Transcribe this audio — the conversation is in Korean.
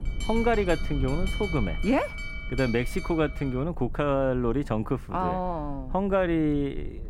헝가리 같은 경우는 소금에. 예? 그 다음 멕시코 같은 경우는 고칼로리 정크푸드에. 아... 헝가리,